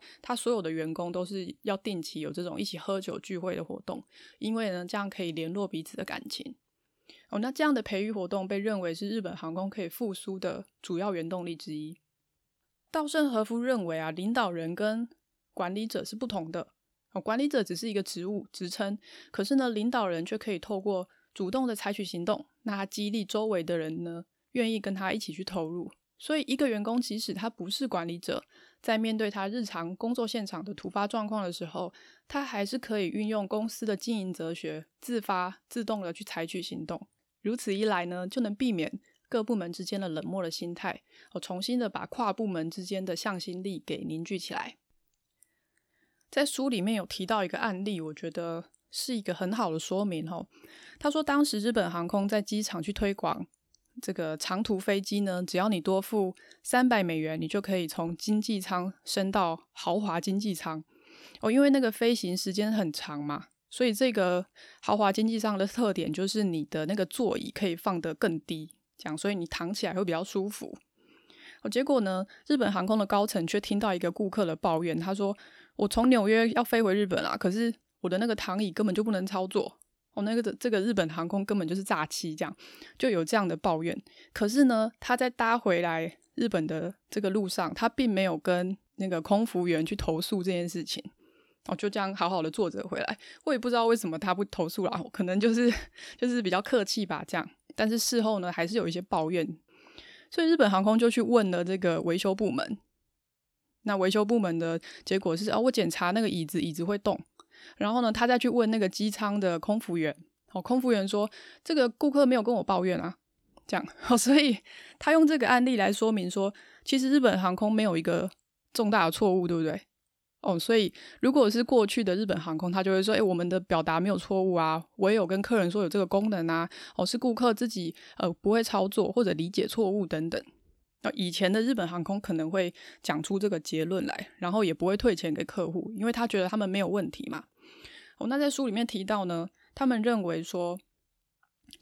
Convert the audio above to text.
，他所有的员工都是要定期有这种一起喝酒聚会的活动，因为呢，这样可以联络彼此的感情。哦，那这样的培育活动被认为是日本航空可以复苏的主要原动力之一。稻盛和夫认为啊，领导人跟管理者是不同的。哦，管理者只是一个职务职称，可是呢，领导人却可以透过主动的采取行动，那他激励周围的人呢，愿意跟他一起去投入。所以，一个员工即使他不是管理者，在面对他日常工作现场的突发状况的时候，他还是可以运用公司的经营哲学，自发自动的去采取行动。如此一来呢，就能避免各部门之间的冷漠的心态，重新的把跨部门之间的向心力给凝聚起来。在书里面有提到一个案例，我觉得是一个很好的说明吼，他说，当时日本航空在机场去推广。这个长途飞机呢，只要你多付三百美元，你就可以从经济舱升到豪华经济舱。哦，因为那个飞行时间很长嘛，所以这个豪华经济舱的特点就是你的那个座椅可以放得更低，这样所以你躺起来会比较舒服。哦，结果呢，日本航空的高层却听到一个顾客的抱怨，他说：“我从纽约要飞回日本啊，可是我的那个躺椅根本就不能操作。”哦，那个这这个日本航空根本就是诈欺，这样就有这样的抱怨。可是呢，他在搭回来日本的这个路上，他并没有跟那个空服员去投诉这件事情。哦，就这样好好的坐着回来。我也不知道为什么他不投诉啦，我可能就是就是比较客气吧，这样。但是事后呢，还是有一些抱怨，所以日本航空就去问了这个维修部门。那维修部门的结果是啊、哦，我检查那个椅子，椅子会动。然后呢，他再去问那个机舱的空服员，哦，空服员说这个顾客没有跟我抱怨啊，这样哦，所以他用这个案例来说明说，其实日本航空没有一个重大的错误，对不对？哦，所以如果是过去的日本航空，他就会说，哎，我们的表达没有错误啊，我也有跟客人说有这个功能啊，哦，是顾客自己呃不会操作或者理解错误等等。那、哦、以前的日本航空可能会讲出这个结论来，然后也不会退钱给客户，因为他觉得他们没有问题嘛。哦，那在书里面提到呢，他们认为说